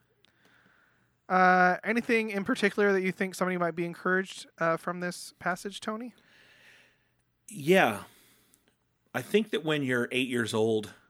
uh anything in particular that you think somebody might be encouraged uh from this passage tony yeah i think that when you're eight years old